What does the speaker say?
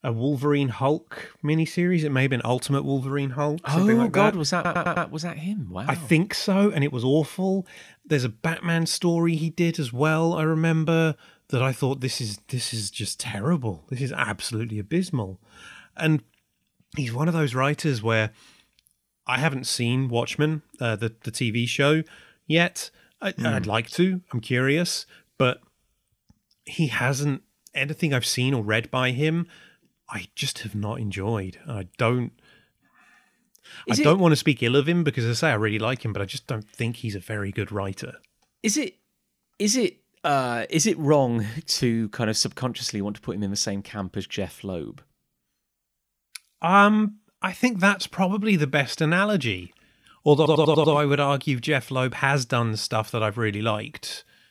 a Wolverine Hulk miniseries. It may have been Ultimate Wolverine Hulk. Like oh God! That. Was that was that him? Wow. I think so. And it was awful. There's a Batman story he did as well. I remember that I thought this is this is just terrible. This is absolutely abysmal. And he's one of those writers where I haven't seen Watchmen, uh, the the TV show, yet. I, mm. I'd like to. I'm curious, but he hasn't anything I've seen or read by him. I just have not enjoyed. I don't is I don't it, want to speak ill of him because as I say I really like him, but I just don't think he's a very good writer. Is it is it uh, is it wrong to kind of subconsciously want to put him in the same camp as Jeff Loeb? Um, I think that's probably the best analogy. Although I would argue Jeff Loeb has done stuff that I've really liked